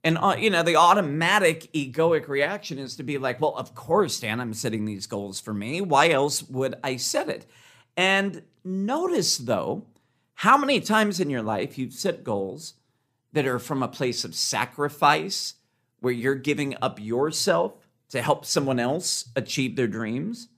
and you know the automatic egoic reaction is to be like well of course dan i'm setting these goals for me why else would i set it and notice though how many times in your life you've set goals that are from a place of sacrifice where you're giving up yourself to help someone else achieve their dreams